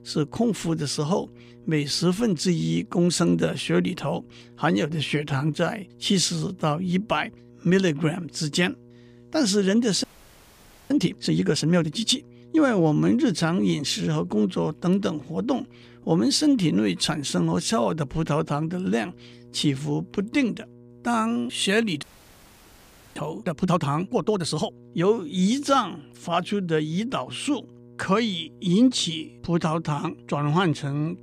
是空腹的时候，每十分之一公升的血里头含有的血糖在七十到一百 milligram 之间。但是人的身体是一个神妙的机器，因为我们日常饮食和工作等等活动，我们身体内产生和消耗的葡萄糖的量起伏不定的。当血里头的葡萄糖过多的时候，由胰脏发出的胰岛素。可以引起葡萄糖转换成